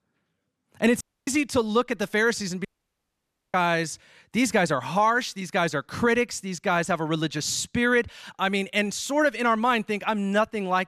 And it's easy to look at the Pharisees and be guys, these guys are harsh, these guys are critics, these guys have a religious spirit." I mean, and sort of in our mind think, "I'm nothing